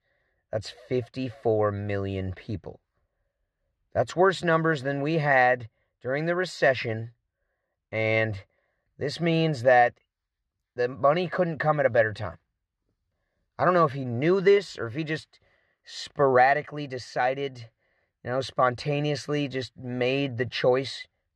That's 54 million people. That's worse numbers than we had during the recession. And this means that the money couldn't come at a better time. I don't know if he knew this or if he just sporadically decided. You know, spontaneously just made the choice